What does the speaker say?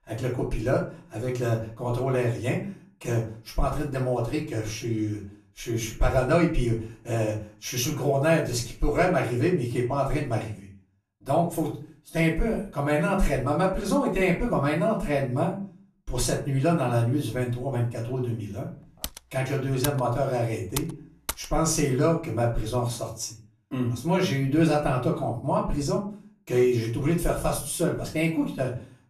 avec le copilote, avec le contrôle aérien, que je suis pas en train de démontrer que je suis, je, je suis paranoïe, puis euh, je suis sous le gros nerf de ce qui pourrait m'arriver, mais qui n'est pas en train de m'arriver. Donc, faut, c'est un peu comme un entraînement. Ma prison était un peu comme un entraînement pour cette nuit-là dans la nuit du 23-24 août 2001, quand le deuxième moteur a arrêté. Je pense que c'est là que ma prison ressortit. Hum. Parce que moi, j'ai eu deux attentats contre moi en prison que j'ai obligé de faire face tout seul. Parce qu'un coup que